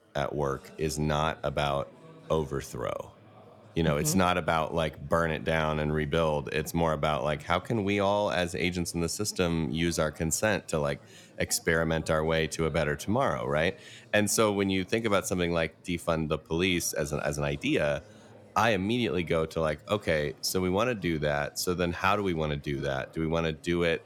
at work is not about overthrow. You know, mm-hmm. it's not about like burn it down and rebuild. It's more about like how can we all as agents in the system use our consent to like experiment our way to a better tomorrow, right? And so when you think about something like defund the police as an as an idea, I immediately go to like okay, so we want to do that. So then how do we want to do that? Do we want to do it